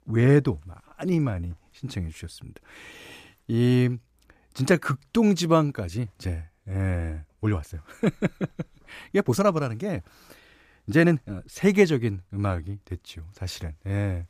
외에도 많이 많이 신청해주셨습니다. 이, 진짜 극동지방까지, 이 네. 제, 예. 올려왔어요. 이게 보스나브라는게 이제는 세계적인 음악이 됐죠. 사실은. 예.